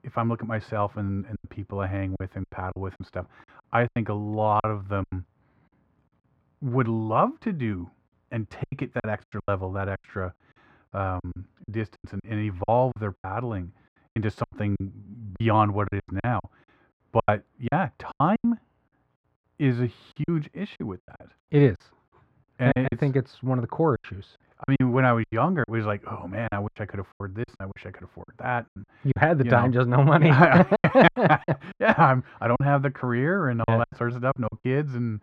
if I'm looking at myself and, and the people I hang with and paddle with and stuff, I think a lot of them would love to do and take it that extra level, that extra um, distance, and, and evolve their paddling into something beyond what it is now. But yeah, time is a huge issue with that. It is. And I, it's, I think it's one of the core issues. I mean, when I was younger, it was like, oh man, I wish I could afford this and I wish I could afford that. And You had the you time, know, just no money. I mean, yeah. I'm, I don't have the career and all yeah. that sort of stuff, no kids and,